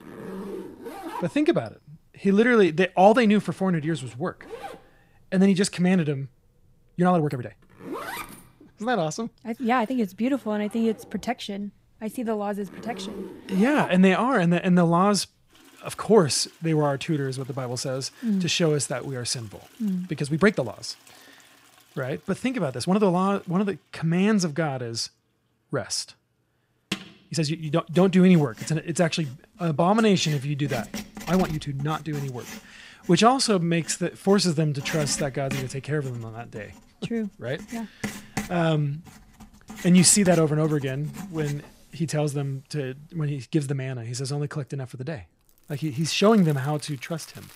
but think about it he literally they all they knew for 400 years was work and then he just commanded them you're not allowed to work every day isn't that awesome I, yeah i think it's beautiful and i think it's protection i see the laws as protection yeah and they are and the, and the laws of course they were our tutors what the bible says mm-hmm. to show us that we are sinful mm-hmm. because we break the laws right but think about this one of the law, one of the commands of god is rest he says, you, you don't don't do any work. It's an, it's actually an abomination if you do that. I want you to not do any work, which also makes that forces them to trust that God's gonna take care of them on that day. True. right? Yeah. Um, and you see that over and over again when he tells them to when he gives them manna, he says, only collect enough for the day. Like he, he's showing them how to trust him,